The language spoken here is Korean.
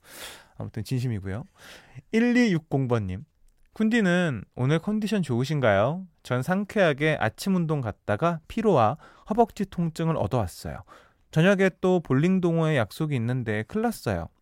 아무튼 진심이고요. 1260번 님. 군디는 오늘 컨디션 좋으신가요? 전 상쾌하게 아침 운동 갔다가 피로와 허벅지 통증을 얻어 왔어요. 저녁에 또 볼링 동호회 약속이 있는데 클났어요.